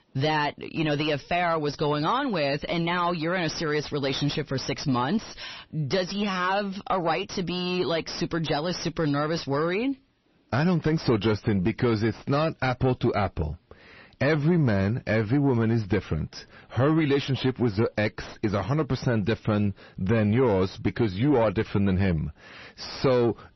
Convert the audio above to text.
that you know, the affair was going on with, and now you're in a serious relationship for six months. Does he have a right to be like super jealous, super nervous, worried? I don't think so, Justin, because it's not apple to apple. Every man, every woman is different. Her relationship with her ex is 100% different than yours because you are different than him. So